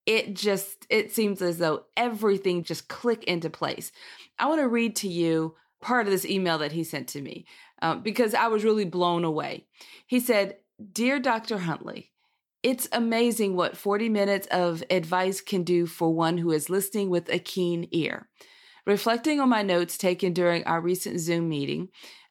it just, it seems as though everything just clicked into place. I want to read to you part of this email that he sent to me, um, because I was really blown away. He said, Dear Dr. Huntley, It's amazing what 40 minutes of advice can do for one who is listening with a keen ear. Reflecting on my notes taken during our recent Zoom meeting,